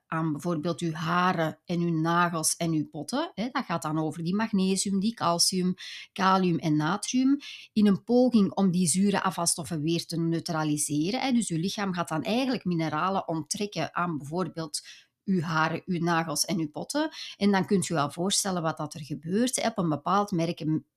aan bijvoorbeeld uw haren en uw nagels en uw potten. Dat gaat dan over die magnesium, die calcium, kalium en natrium. In een poging om die zure afvalstoffen weer te neutraliseren. Dus uw lichaam gaat dan eigenlijk mineralen onttrekken aan bijvoorbeeld uw haren, uw nagels en uw potten. En dan kunt u wel voorstellen wat dat er gebeurt. Op een bepaald merk.